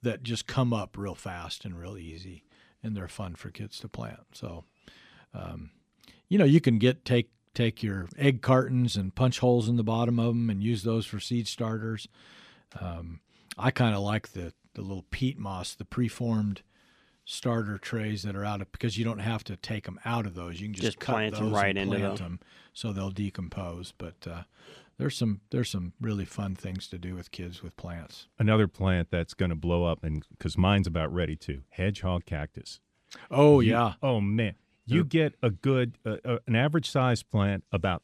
that just come up real fast and real easy. And they're fun for kids to plant. So, um, you know, you can get take take your egg cartons and punch holes in the bottom of them and use those for seed starters. Um, I kind of like the the little peat moss, the preformed starter trays that are out of because you don't have to take them out of those. You can just, just cut plant, those right and plant them right into them, so they'll decompose. But. Uh, there's some there's some really fun things to do with kids with plants. Another plant that's going to blow up and cuz mine's about ready to, hedgehog cactus. Oh you, yeah. Oh man. You get a good uh, uh, an average size plant about